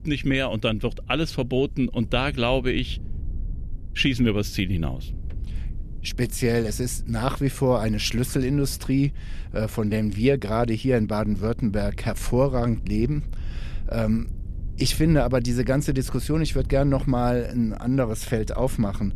nicht mehr und dann wird alles verboten. Und da, glaube ich, schießen wir über das Ziel hinaus. Speziell, es ist nach wie vor eine Schlüsselindustrie, von der wir gerade hier in Baden-Württemberg hervorragend leben. Ich finde aber diese ganze Diskussion, ich würde gerne noch mal ein anderes Feld aufmachen.